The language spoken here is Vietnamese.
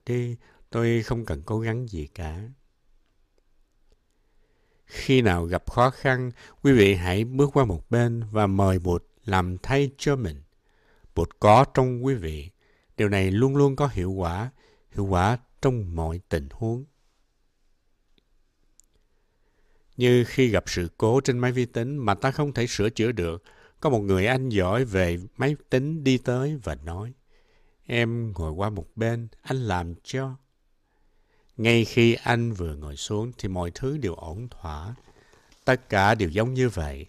đi tôi không cần cố gắng gì cả khi nào gặp khó khăn quý vị hãy bước qua một bên và mời bụt làm thay cho mình bụt có trong quý vị điều này luôn luôn có hiệu quả hiệu quả trong mọi tình huống như khi gặp sự cố trên máy vi tính mà ta không thể sửa chữa được có một người anh giỏi về máy tính đi tới và nói em ngồi qua một bên anh làm cho ngay khi anh vừa ngồi xuống thì mọi thứ đều ổn thỏa tất cả đều giống như vậy